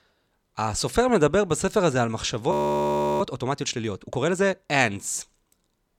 הסופר מדבר בספר הזה על מחשבות אוטומטיות שליליות, הוא קורא לזה ants.